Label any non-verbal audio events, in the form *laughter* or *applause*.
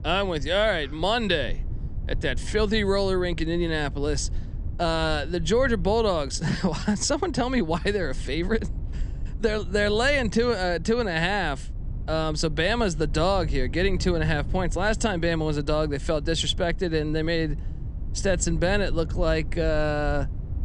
I'm with you. All right, Monday. At that filthy roller rink in Indianapolis, uh, the Georgia Bulldogs. *laughs* someone tell me why they're a favorite. *laughs* they're they're laying two uh, two and a half. Um, so Bama's the dog here, getting two and a half points. Last time Bama was a dog, they felt disrespected and they made Stetson Bennett look like